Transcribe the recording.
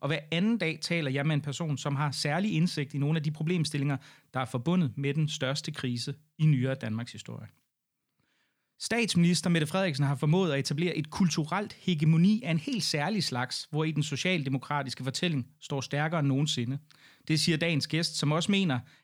og hver anden dag taler jeg med en person, som har særlig indsigt i nogle af de problemstillinger, der er forbundet med den største krise i nyere Danmarks historie. Statsminister Mette Frederiksen har formået at etablere et kulturelt hegemoni af en helt særlig slags, hvor i den socialdemokratiske fortælling står stærkere end nogensinde. Det siger dagens gæst, som også mener,